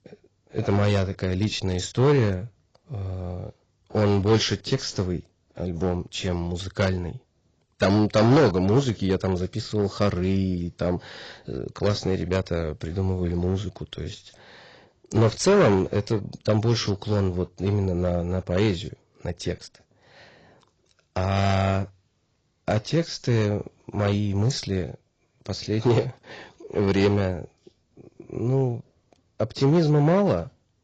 это моя такая личная история он больше текстовый альбом чем музыкальный там, там много музыки, я там записывал хоры, там классные ребята придумывали музыку, то есть... Но в целом это... Там больше уклон вот именно на, на поэзию, на текст. А, а тексты мои мысли последнее время... Ну, оптимизма мало.